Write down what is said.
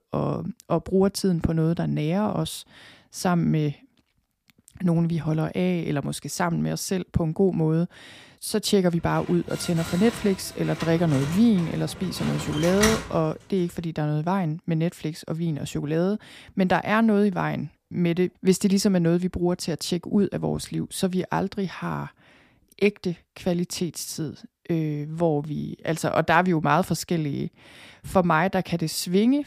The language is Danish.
og, og bruger tiden på noget, der nærer os sammen med, nogen vi holder af, eller måske sammen med os selv på en god måde, så tjekker vi bare ud og tænder for Netflix, eller drikker noget vin, eller spiser noget chokolade, og det er ikke fordi, der er noget i vejen med Netflix og vin og chokolade, men der er noget i vejen med det, hvis det ligesom er noget, vi bruger til at tjekke ud af vores liv, så vi aldrig har. Ægte kvalitetstid, øh, hvor vi, altså, og der er vi jo meget forskellige. For mig, der kan det svinge,